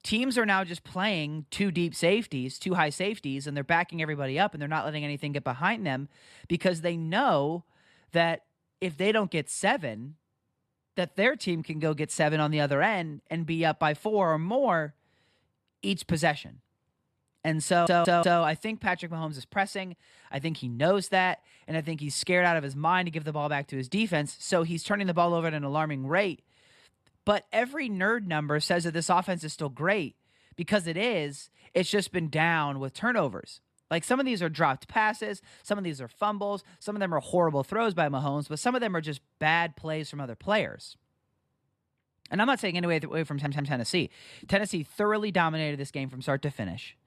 Teams are now just playing two deep safeties, two high safeties and they're backing everybody up and they're not letting anything get behind them because they know that if they don't get 7, that their team can go get 7 on the other end and be up by four or more each possession. And so I think Patrick Mahomes is pressing. I think he knows that and I think he's scared out of his mind to give the ball back to his defense, so he's turning the ball over at an alarming rate. But every nerd number says that this offense is still great. Because it is, it's just been down with turnovers. Like, some of these are dropped passes, some of these are fumbles, some of them are horrible throws by Mahomes, but some of them are just bad plays from other players. And I'm not saying any way from Tennessee. Tennessee thoroughly dominated this game from start to finish.